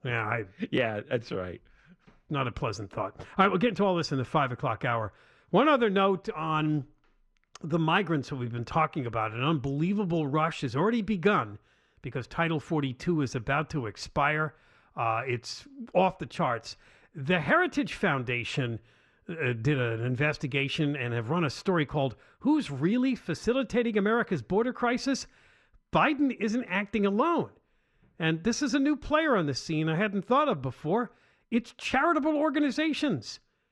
I... yeah, that's right. Not a pleasant thought. All right, we'll get into all this in the five o'clock hour. One other note on the migrants that we've been talking about. An unbelievable rush has already begun because Title 42 is about to expire. Uh, it's off the charts. The Heritage Foundation uh, did an investigation and have run a story called Who's Really Facilitating America's Border Crisis? Biden isn't acting alone. And this is a new player on the scene I hadn't thought of before. It's charitable organizations.